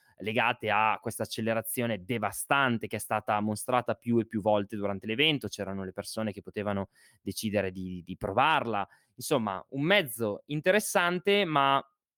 legate a questa accelerazione devastante che è stata mostrata più e più volte durante l'evento, c'erano le persone che potevano decidere di, di provarla. Insomma, un mezzo interessante, ma